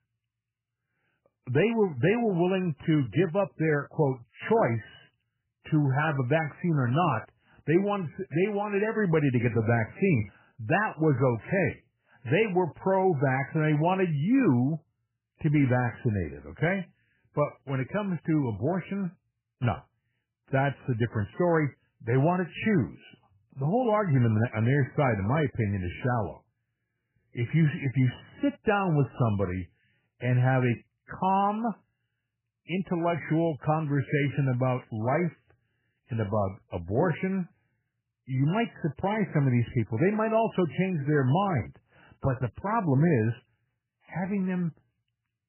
were they were willing to give up their quote choice to have a vaccine or not they wanted, they wanted everybody to get the vaccine that was okay they were pro-vax, and they wanted you to be vaccinated, okay? But when it comes to abortion, no. That's a different story. They want to choose. The whole argument on their side, in my opinion, is shallow. If you, if you sit down with somebody and have a calm, intellectual conversation about life and about abortion, you might surprise some of these people. They might also change their mind. But the problem is having them